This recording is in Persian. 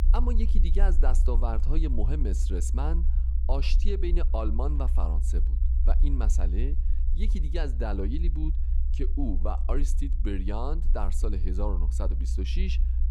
اما یکی دیگه از دستاوردهای مهم استرسمند آشتی بین آلمان و فرانسه بود و این مسئله یکی دیگه از دلایلی بود که او و آریستید بریاند در سال 1926